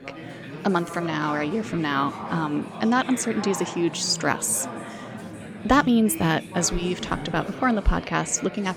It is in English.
a month from now or a year from now um, and that uncertainty is a huge stress that means that as we've talked about before in the podcast looking